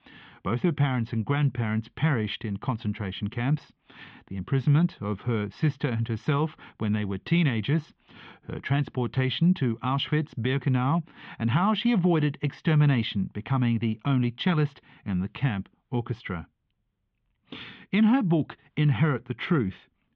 Both her parents and grandparents perished in concentration camps. The imprisonment of her sister and herself when they were teenagers. Her transportation to Auschwitz Birkenau. And how she avoided extermination, becoming the only cellist in the camp orchestra. In her book, Inherit the Truth.